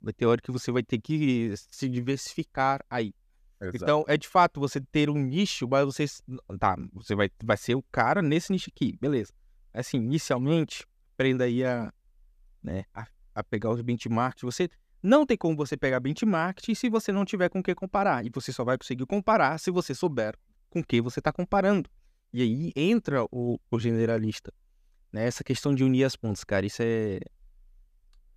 A teoria é que você vai ter que se diversificar aí. Exato. Então, é de fato você ter um nicho, mas você... Tá, você vai, vai ser o cara nesse nicho aqui, beleza. Assim, inicialmente, prenda aí a, né, a, a pegar os benchmark. Você não tem como você pegar benchmark se você não tiver com o que comparar. E você só vai conseguir comparar se você souber com o que você está comparando. E aí entra o, o generalista. Essa questão de unir as pontas, cara, isso é.